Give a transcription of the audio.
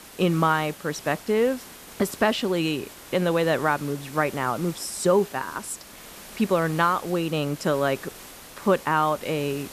in my perspective, especially in the way that rap moves right now. It moves so fast. People are not waiting to like put out a